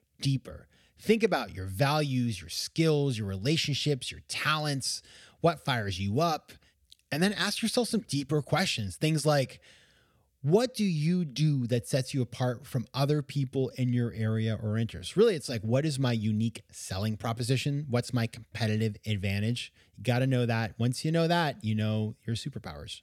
deeper Think about your values, your skills, your relationships, your talents, what fires you up, and then ask yourself some deeper questions. Things like, what do you do that sets you apart from other people in your area or interest? Really, it's like, what is my unique selling proposition? What's my competitive advantage? You gotta know that. Once you know that, you know your superpowers.